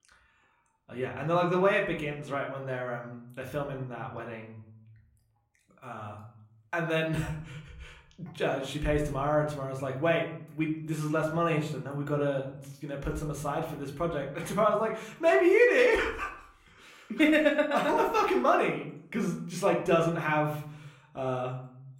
Yeah, and they're like the way it begins, right? When they're um they're filming that wedding, uh, and then uh, she pays tomorrow, Tamara, and tomorrow's like, wait, we this is less money, and she's like, no, we gotta you know put some aside for this project. and Tomorrow's like, maybe you do all the fucking money, because just like doesn't have